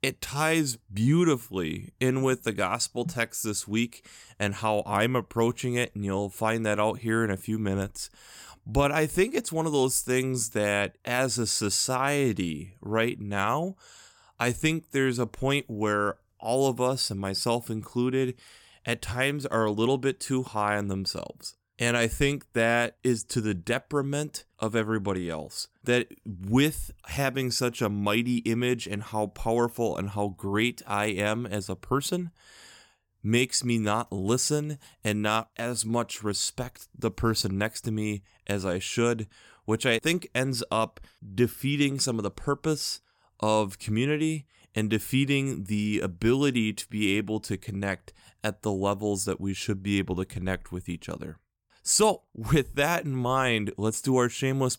it ties beautifully in with the gospel text this week and how I'm approaching it. And you'll find that out here in a few minutes. But I think it's one of those things that, as a society right now, I think there's a point where all of us and myself included at times are a little bit too high on themselves and i think that is to the detriment of everybody else that with having such a mighty image and how powerful and how great i am as a person makes me not listen and not as much respect the person next to me as i should which i think ends up defeating some of the purpose of community and defeating the ability to be able to connect at the levels that we should be able to connect with each other so, with that in mind, let's do our shameless